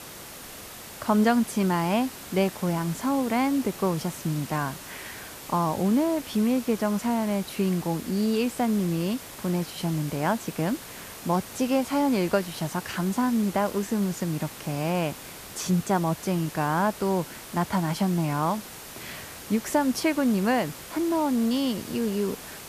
검정치마의내 고향 서울엔 듣고 오셨습니다. 어 오늘 비밀 계정 사연의 주인공 이일산 님이 보내 주셨는데요. 지금 멋지게 사연 읽어 주셔서 감사합니다. 웃음 웃음 이렇게 진짜 멋쟁이가 또 나타나셨네요. 6379 님은 한나 언니 유유